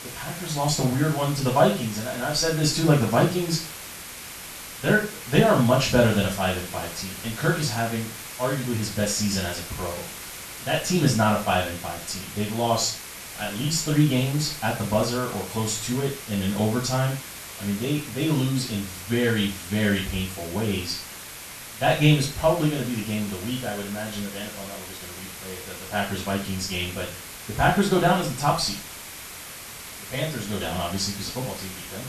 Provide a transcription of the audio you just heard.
the Packers lost a weird one to the Vikings and, and I've said this too like the Vikings they're they are much better than a five in five team and Kirk is having arguably his best season as a pro. That team is not a five in five team. They've lost at least three games at the buzzer or close to it in an overtime. I mean, they they lose in very, very painful ways. That game is probably going to be the game of the week. I would imagine that the NFL network is going to replay it, the, the Packers Vikings game, but the Packers go down as the top seed. The Panthers go down, obviously, because the football team beat them,